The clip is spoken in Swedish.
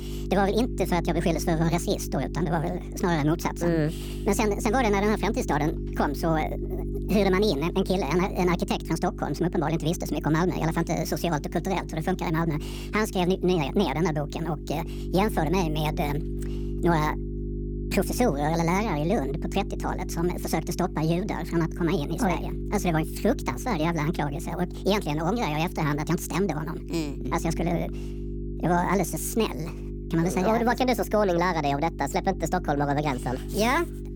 Det var väl inte för att jag beskylldes för att vara rasist, utan det var väl snarare motsatsen. Mm. Men sen, sen var det när den här framtidsstaden, Kom så hyrde man in en kille, en arkitekt från Stockholm, som uppenbarligen inte visste så mycket om Malmö, i alla fall inte socialt och kulturellt, hur det funkar i Malmö. Han skrev ner den här boken och jämförde mig med några professorer eller lärare i Lund på 30-talet, som försökte stoppa judar från att komma in i Sverige. Oj. Alltså det var en fruktansvärd jävla anklagelse och egentligen ångrar jag i efterhand att jag inte stämde honom. Mm. Mm. Alltså jag, skulle, jag var alldeles så snäll kan man väl säga. Ja, Vad kan du som skåning lära dig av detta? Släpp inte stockholmare över gränsen. Ja,